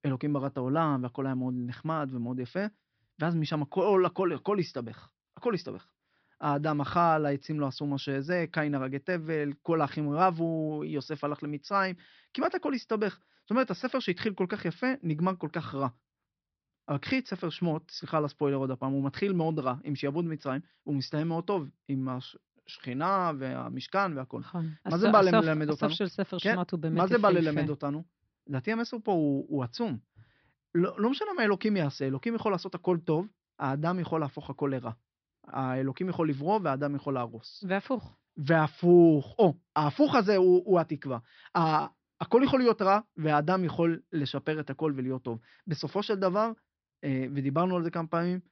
אלוקים ברא את העולם, והכל היה מאוד נחמד ומאוד יפה, ואז משם הכל הכל הכל, הכל הסתבך. הכל הסתבך. האדם אכל, העצים לא עשו מה שזה, קין הרגי תבל, כל האחים רבו, יוסף הלך למצרים, כמעט הכל הסתבך. זאת אומרת, הספר שהתחיל כל כך יפה, נגמר כל כך רע. רק חי את ספר שמות, סליחה על הספוילר עוד הפעם, הוא מתחיל מאוד רע, עם שיעבוד מצרים, הוא מסתיים מאוד טוב עם השכינה והמשכן והכל. מה זה בא ללמד אותנו? הסוף של ספר שמות הוא באמת יפה. מה זה בא ללמד אותנו? לדעתי המסר פה הוא עצום. לא משנה מה אלוקים יעשה, אלוקים יכול לעשות הכל טוב, האדם יכול להפוך הכל לרע. האלוקים יכול לברוא והאדם יכול להרוס. והפוך. והפוך. או, ההפוך הזה הוא, הוא התקווה. ה- הכל יכול להיות רע, והאדם יכול לשפר את הכל ולהיות טוב. בסופו של דבר, ודיברנו על זה כמה פעמים,